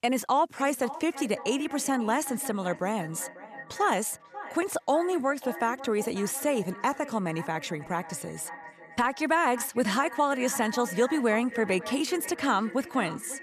And is all priced at fifty to eighty percent less than similar brands. Plus, Quince only works with factories that use safe and ethical manufacturing practices. Pack your bags with high-quality essentials you'll be wearing for vacations to come with Quince.